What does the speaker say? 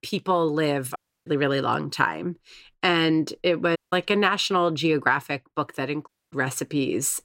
people live really, really long time. And it was like a National Geographic book that included recipes.